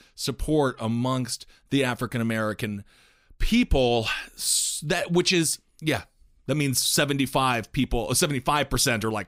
support amongst the african american People that which is yeah that means seventy five people seventy five percent are